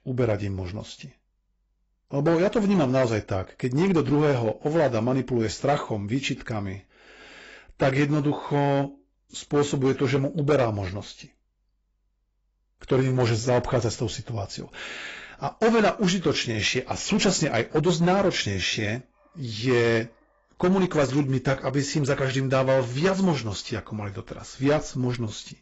uberať im možnosti. Lebo ja to vnímam naozaj tak. Keď niekto druhého ovláda manipuluje strachom, výčitkami, tak jednoducho spôsobuje to, že mu uberá možnosti, ktorými môže zaobchádzať s tou situáciou. A oveľa užitočnejšie a súčasne aj o dosť náročnejšie je komunikovať s ľuďmi tak, aby si im za každým dával viac možností, ako mali doteraz. Viac možností.